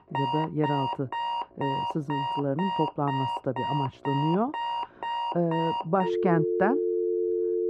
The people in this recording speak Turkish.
ya da yeraltı e, sızıntılarının toplanması tabi bir amaçlanıyor. E, başkentten